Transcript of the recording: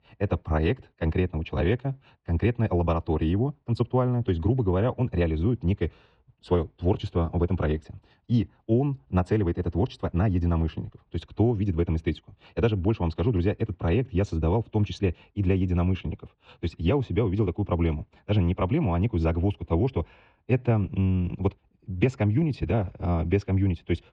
это проект конкретного человека конкретная лаборатория его концептуальная то есть грубо говоря он реализует некое свое творчество в этом проекте и он нацеливает это творчество на единомышленников. То есть кто видит в этом эстетику. Я даже больше вам скажу, друзья, этот проект я создавал в том числе и для единомышленников. То есть я у себя увидел такую проблему. Даже не проблему, а некую загвоздку того, что это вот без комьюнити, да, без комьюнити, то есть